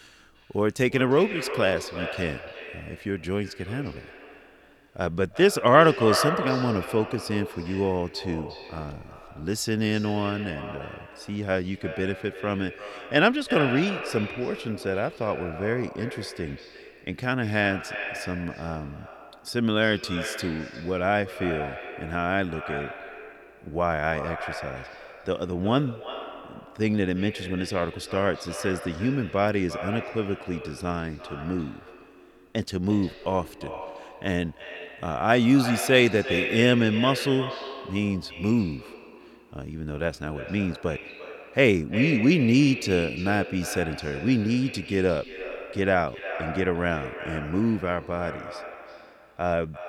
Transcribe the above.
or take an aerobics class if you can, uh, if your joints can handle that. Uh, but this article is something I want to focus in for you all to uh, listen in on and uh, see how you could benefit from it. And I'm just going to read some portions that I thought were very interesting and kind of had some um, similarities to what I feel and how I look at why I exercise. the The one thing that it mentions when this article starts, it says the human body is unequivocally designed to move and to move often and uh, I usually say that the M in muscle means move, uh, even though that's not what it means. But hey, we we need to not be sedentary. We need to get up, get out, and get around and move our bodies. Uh,